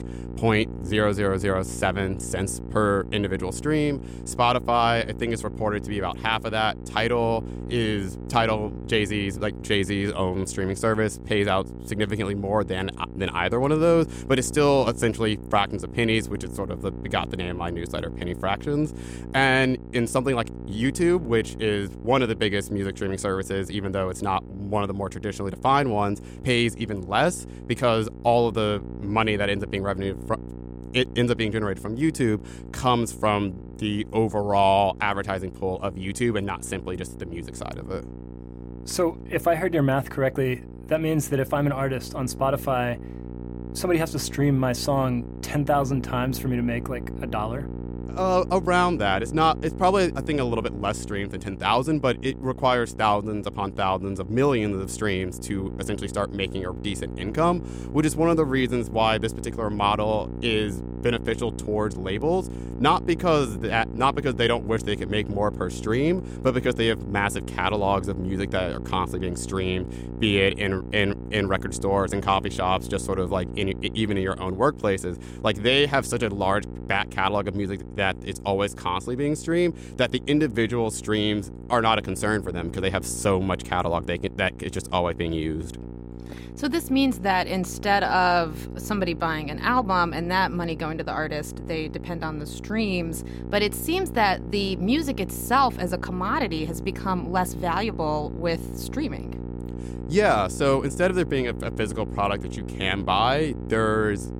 0. 0.0007 cents per individual stream spotify i think it's reported to be about half of that title is title jay-z's like jay-z's own streaming service pays out significantly more than than either one of those but it's still essentially fractions of pennies which is sort of the got the name of my newsletter penny fractions and in something like youtube which is one of the biggest music streaming services even though it's not one of the more traditionally defined ones pays even less because all of the money that ends up being revenue from, it ends up being generated from YouTube comes from the overall advertising pool of YouTube and not simply just the music side of it so if i heard your math correctly that means that if i'm an artist on Spotify somebody has to stream my song 10,000 times for me to make like a dollar uh, around that it's not it's probably i think a little bit less stream than 10000 but it requires thousands upon thousands of millions of streams to essentially start making a decent income which is one of the reasons why this particular model is beneficial towards labels not because that, not because they don't wish they could make more per stream but because they have massive catalogs of music that are constantly being streamed be it in in in record stores and coffee shops just sort of like in, in even in your own workplaces like they have such a large back catalog of music that it's always constantly being streamed that the individual streams are not a concern for them because they have so much catalog they can that it's just always being used. So, this means that instead of somebody buying an album and that money going to the artist, they depend on the streams. But it seems that the music itself as a commodity has become less valuable with streaming. Yeah, so instead of there being a a physical product that you can buy, there's